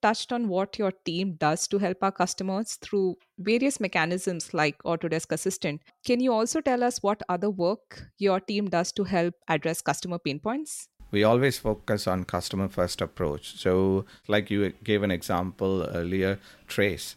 touched on what your team does to help our customers through various mechanisms like Autodesk Assistant. Can you also tell us what other work your team does to help address customer pain points? we always focus on customer first approach so like you gave an example earlier trace